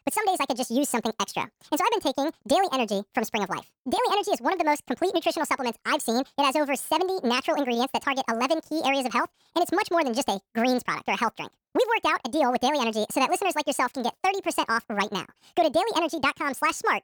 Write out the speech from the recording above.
But some days I could just use something extra. And so I've been taking daily energy from Spring of Life. Daily Energy is one of the most complete nutritional supplements I've seen. It has over 70 natural ingredients that target 11 key areas of health, and it's much more than just a greens product or a health drink. We've worked out a deal with Daily Energy so that listeners like yourself can get 30% off right now. Go to dailyenergy.com/smart